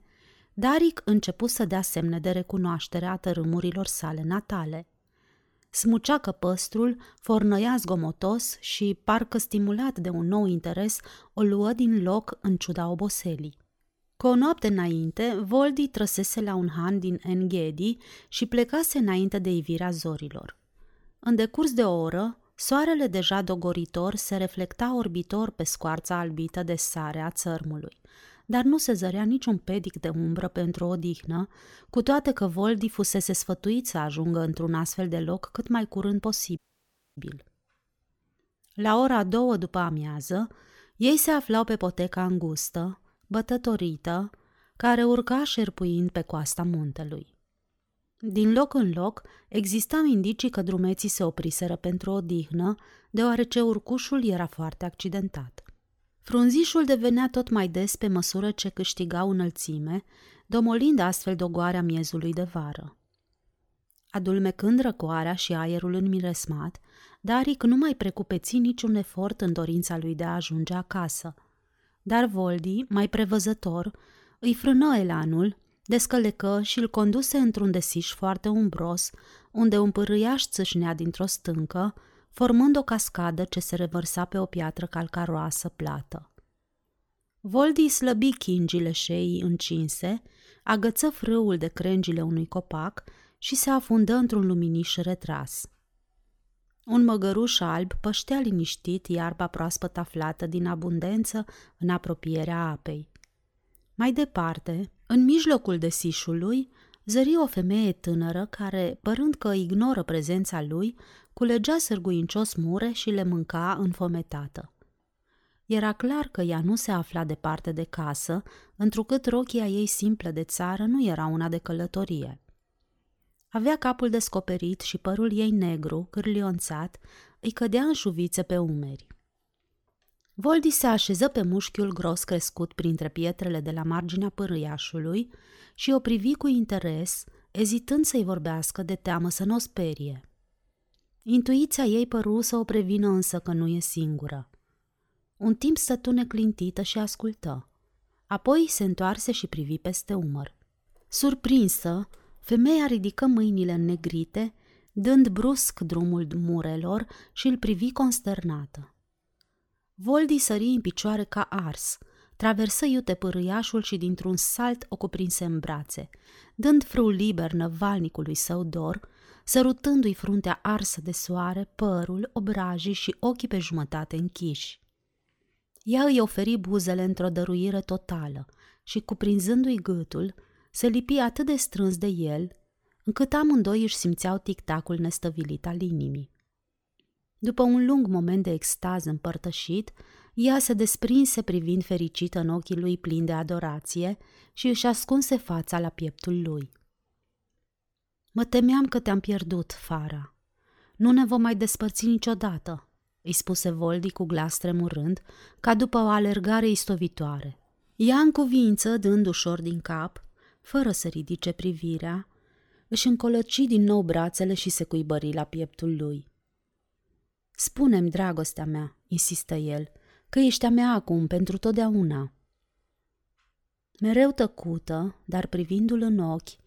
Daric începu să dea semne de recunoaștere a tărâmurilor sale natale. Smucea că păstrul, fornăia zgomotos și, parcă stimulat de un nou interes, o luă din loc în ciuda oboselii. Cu o noapte înainte, Voldi trăsese la un han din Enghedi și plecase înainte de ivirea zorilor. În decurs de o oră, soarele deja dogoritor se reflecta orbitor pe scoarța albită de sare a țărmului, dar nu se zărea niciun pedic de umbră pentru o dihnă, cu toate că Voldi fusese sfătuit să ajungă într-un astfel de loc cât mai curând posibil. La ora două după amiază, ei se aflau pe poteca îngustă, bătătorită, care urca șerpuind pe coasta muntelui. Din loc în loc existau indicii că drumeții se opriseră pentru o dihnă, deoarece urcușul era foarte accidentat. Frunzișul devenea tot mai des pe măsură ce câștiga înălțime, domolind astfel dogoarea miezului de vară. Adulmecând răcoarea și aerul înmiresmat, Daric nu mai precupeți niciun efort în dorința lui de a ajunge acasă, dar Voldi, mai prevăzător, îi frână elanul, descălecă și îl conduse într-un desiș foarte umbros, unde un pârâiaș țâșnea dintr-o stâncă, formând o cascadă ce se revărsa pe o piatră calcaroasă plată. Voldi slăbi chingile șeii încinse, agăță frâul de crengile unui copac și se afundă într-un luminiș retras. Un măgăruș alb păștea liniștit iarba proaspăt aflată din abundență în apropierea apei. Mai departe, în mijlocul desișului, zări o femeie tânără care, părând că ignoră prezența lui, culegea sârguincios mure și le mânca înfometată. Era clar că ea nu se afla departe de casă, întrucât rochia ei simplă de țară nu era una de călătorie. Avea capul descoperit și părul ei negru, cârlionțat, îi cădea în șuvițe pe umeri. Voldi se așeză pe mușchiul gros crescut printre pietrele de la marginea părâiașului și o privi cu interes, ezitând să-i vorbească de teamă să nu o sperie. Intuiția ei păru să o prevină însă că nu e singură. Un timp stătune clintită și ascultă. Apoi se întoarse și privi peste umăr. Surprinsă, femeia ridică mâinile negrite, dând brusc drumul murelor și îl privi consternată. Voldi sări în picioare ca ars, traversă iute părâiașul și dintr-un salt o cuprinse în brațe, dând frul liber năvalnicului său dor, sărutându-i fruntea arsă de soare, părul, obrajii și ochii pe jumătate închiși. Ea îi oferi buzele într-o dăruire totală și, cuprinzându-i gâtul, se lipi atât de strâns de el, încât amândoi își simțeau tictacul nestăvilit al inimii. După un lung moment de extaz împărtășit, ea se desprinse privind fericită în ochii lui plin de adorație și își ascunse fața la pieptul lui. Mă temeam că te-am pierdut fara. Nu ne vom mai despărți niciodată, îi spuse Voldi cu glas tremurând ca după o alergare istovitoare. Ea în cuvință, dându ușor din cap, fără să ridice privirea, își încoloci din nou brațele și se cuibări la pieptul lui. Spunem, dragostea mea, insistă el, că ești a mea acum, pentru totdeauna. Mereu tăcută, dar privindu-l în ochi,